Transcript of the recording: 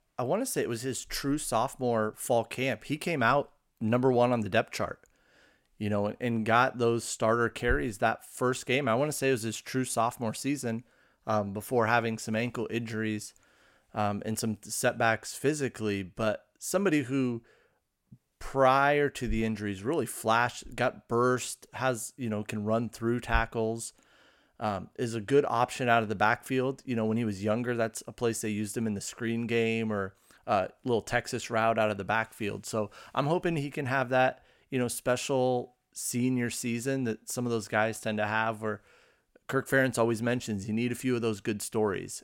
I want to say it was his true sophomore fall camp. He came out number one on the depth chart, you know, and got those starter carries that first game. I want to say it was his true sophomore season um, before having some ankle injuries um, and some setbacks physically, but Somebody who prior to the injuries really flashed, got burst, has, you know, can run through tackles, um, is a good option out of the backfield. You know, when he was younger, that's a place they used him in the screen game or a uh, little Texas route out of the backfield. So I'm hoping he can have that, you know, special senior season that some of those guys tend to have, where Kirk Ferrance always mentions you need a few of those good stories.